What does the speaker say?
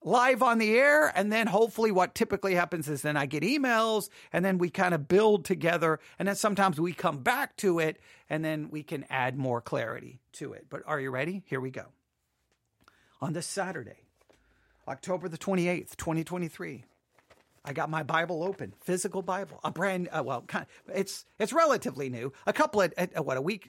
live on the air, and then hopefully, what typically happens is then I get emails, and then we kind of build together, and then sometimes we come back to it, and then we can add more clarity to it. But are you ready? Here we go. On this Saturday, October the twenty eighth, twenty twenty three, I got my Bible open, physical Bible, a brand uh, well, kind of, it's it's relatively new, a couple of uh, what a week